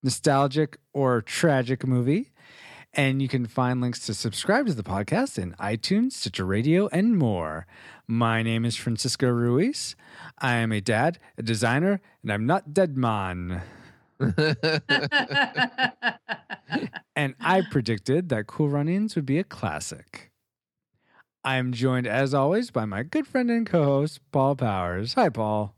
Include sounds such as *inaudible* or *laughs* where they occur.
nostalgic or tragic movie and you can find links to subscribe to the podcast in iTunes, Stitcher Radio, and more. My name is Francisco Ruiz. I am a dad, a designer, and I'm not dead, man. *laughs* and I predicted that Cool Runnings would be a classic. I am joined, as always, by my good friend and co host, Paul Powers. Hi, Paul.